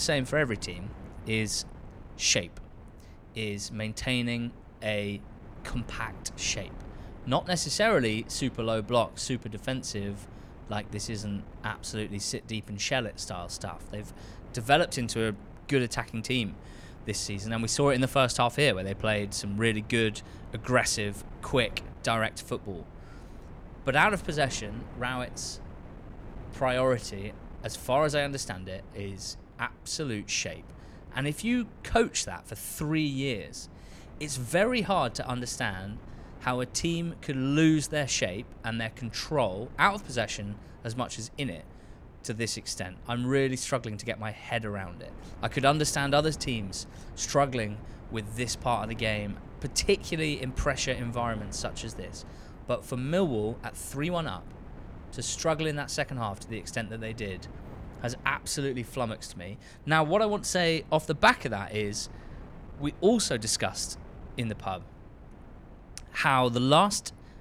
same for every team is shape is maintaining a compact shape not necessarily super low block super defensive like this isn't absolutely sit deep and shell it style stuff they've developed into a good attacking team this season and we saw it in the first half here where they played some really good aggressive quick direct football but out of possession, Rowett's priority, as far as I understand it, is absolute shape. And if you coach that for three years, it's very hard to understand how a team could lose their shape and their control out of possession as much as in it to this extent. I'm really struggling to get my head around it. I could understand other teams struggling with this part of the game, particularly in pressure environments such as this. But for Millwall at 3-1 up to struggle in that second half to the extent that they did has absolutely flummoxed me. Now, what I want to say off the back of that is we also discussed in the pub how the last